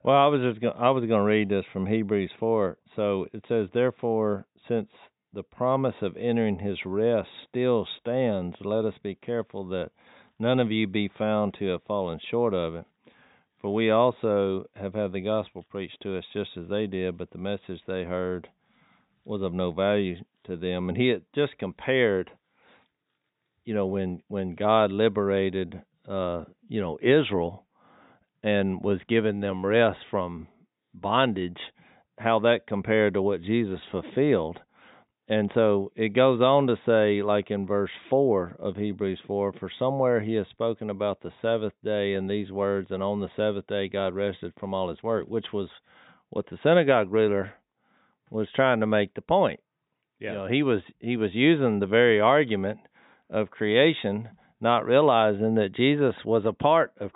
Well, I was just gonna, I was going to read this from Hebrews 4. So, it says, "Therefore, since the promise of entering his rest still stands, let us be careful that none of you be found to have fallen short of it. For we also have had the gospel preached to us just as they did, but the message they heard was of no value to them." And he had just compared, you know, when when God liberated uh, you know, Israel, and was giving them rest from bondage how that compared to what jesus fulfilled and so it goes on to say like in verse four of hebrews four for somewhere he has spoken about the seventh day in these words and on the seventh day god rested from all his work which was what the synagogue ruler was trying to make the point yeah. you know, he was he was using the very argument of creation not realizing that Jesus was a part of